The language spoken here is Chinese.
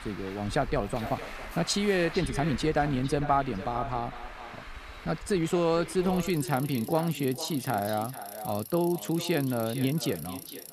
这个往下掉的状况。那七月电子产品接单年增八点八趴。哦，那至于说资通讯产品、光学器材啊，哦，都出现了年减哦